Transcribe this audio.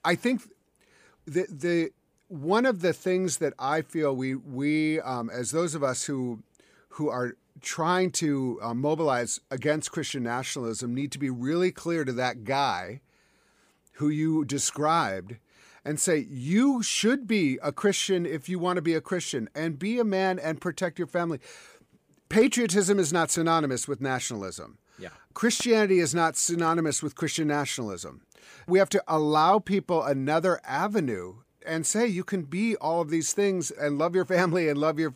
I think the the one of the things that I feel we we um, as those of us who who are trying to uh, mobilize against christian nationalism need to be really clear to that guy who you described and say you should be a christian if you want to be a christian and be a man and protect your family. patriotism is not synonymous with nationalism. Yeah. christianity is not synonymous with christian nationalism. we have to allow people another avenue and say you can be all of these things and love your family and love your